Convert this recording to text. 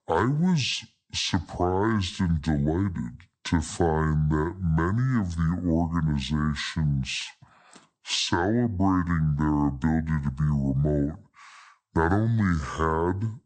I was surprised and delighted to find that many of the organizations celebrating their ability to be remote not only had